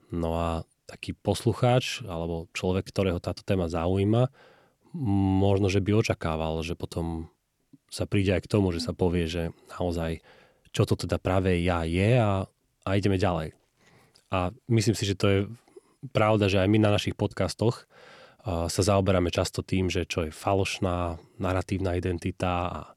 No a taký poslucháč alebo človek, ktorého táto téma zaujíma, možno, že by očakával, že potom sa príde aj k tomu, že sa povie, že naozaj, čo to teda pravé ja je a, a ideme ďalej. A myslím si, že to je pravda, že aj my na našich podcastoch a, sa zaoberáme často tým, že čo je falošná, narratívna identita a